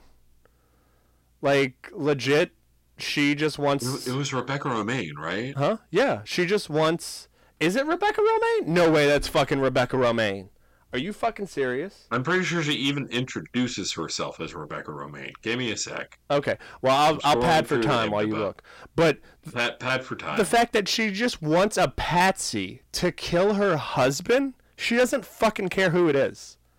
like, legit, she just wants. It was Rebecca Romaine, right? Huh? Yeah. She just wants. Is it Rebecca Romaine? No way that's fucking Rebecca Romaine. Are you fucking serious? I'm pretty sure she even introduces herself as Rebecca Romaine. Give me a sec. Okay. Well, I'll, I'll pad for time while above. you look. But. Pat, pad for time. The fact that she just wants a patsy to kill her husband, she doesn't fucking care who it is.